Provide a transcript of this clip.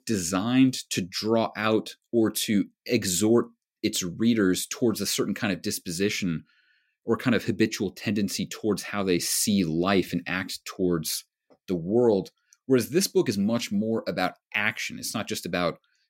designed to draw out or to exhort its readers towards a certain kind of disposition or kind of habitual tendency towards how they see life and act towards the world. Whereas this book is much more about action, it's not just about.